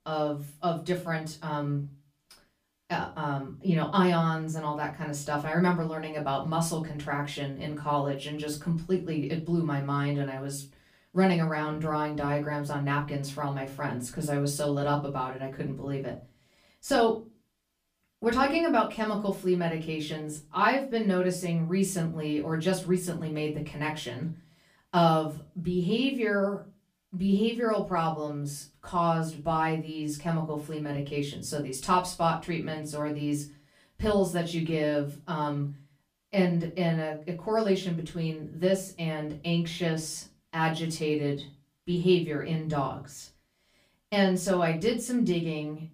of of different. Um, um, you know, ions and all that kind of stuff. I remember learning about muscle contraction in college and just completely it blew my mind. And I was running around drawing diagrams on napkins for all my friends because I was so lit up about it, I couldn't believe it. So, we're talking about chemical flea medications. I've been noticing recently or just recently made the connection of behavior behavioral problems caused by these chemical flea medications so these top spot treatments or these pills that you give um, and and a, a correlation between this and anxious agitated behavior in dogs and so i did some digging